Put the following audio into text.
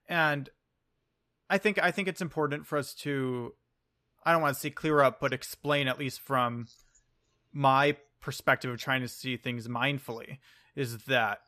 and i think i think it's important for us to i don't want to say clear up but explain at least from my perspective of trying to see things mindfully is that